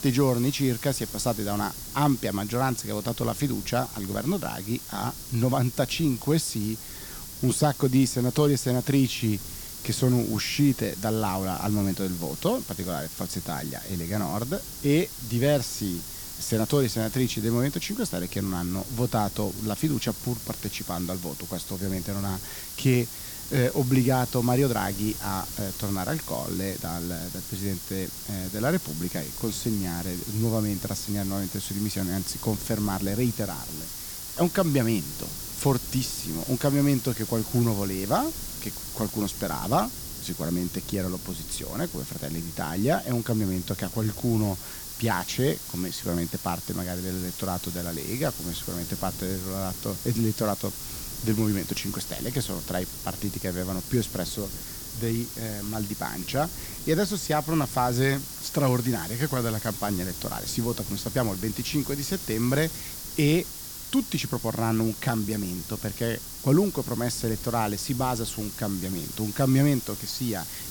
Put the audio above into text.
giorni circa si è passati da una ampia maggioranza che ha votato la fiducia al governo Draghi a 95 sì. Un sacco di senatori e senatrici che sono uscite dall'aula al momento del voto, in particolare Forza Italia e Lega Nord, e diversi senatori e senatrici del Movimento 5 Stelle che non hanno votato la fiducia pur partecipando al voto. Questo ovviamente non ha che eh, obbligato Mario Draghi a eh, tornare al colle dal, dal presidente eh, della Repubblica e consegnare nuovamente, rassegnare nuovamente le sue dimissioni, anzi confermarle, reiterarle. È un cambiamento fortissimo, un cambiamento che qualcuno voleva, che qualcuno sperava, sicuramente chi era l'opposizione, come Fratelli d'Italia, è un cambiamento che a qualcuno piace, come sicuramente parte magari dell'elettorato della Lega, come sicuramente parte dell'elettorato del Movimento 5 Stelle, che sono tra i partiti che avevano più espresso dei eh, mal di pancia. E adesso si apre una fase straordinaria, che è quella della campagna elettorale. Si vota, come sappiamo, il 25 di settembre e... Tutti ci proporranno un cambiamento perché qualunque promessa elettorale si basa su un cambiamento, un cambiamento che sia